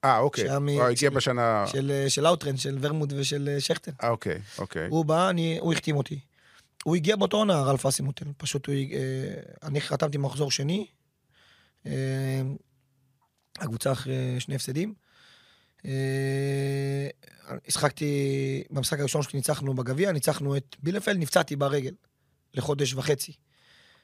אה, אוקיי. הוא הגיע בשנה... של האוטרנד, של ורמוט ושל שכטר הוא הגיע באותו עונה, רלף אסימוטל. פשוט הוא אני חתמתי מחזור שני. הקבוצה אחרי שני הפסדים. השחקתי, במשחק הראשון שניצחנו בגביע, ניצחנו את בילנפל, נפצעתי ברגל. לחודש וחצי.